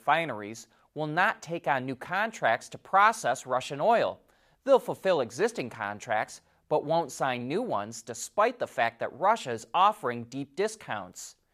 will not take on new contracts to process Russian oil. They'll fulfill existing contracts. But won't sign new ones despite the fact that Russia is offering deep discounts.